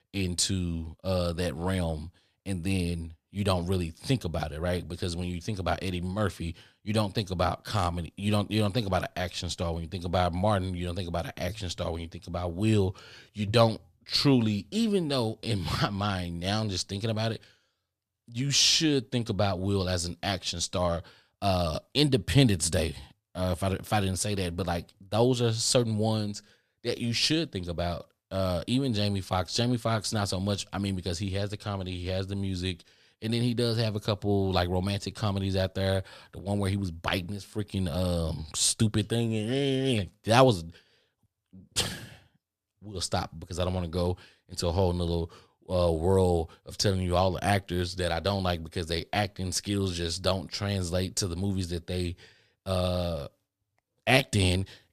into uh, that realm. And then you don't really think about it, right? Because when you think about Eddie Murphy, you don't think about comedy. You don't you don't think about an action star. When you think about Martin, you don't think about an action star. When you think about Will, you don't truly. Even though in my mind now, I'm just thinking about it, you should think about Will as an action star uh independence day uh if I, if I didn't say that but like those are certain ones that you should think about uh even jamie fox jamie fox not so much i mean because he has the comedy he has the music and then he does have a couple like romantic comedies out there the one where he was biting his freaking um stupid thing that was we'll stop because i don't want to go into a whole little uh, world of telling you all the actors that i don't like because they acting skills just don't translate to the movies that they uh act in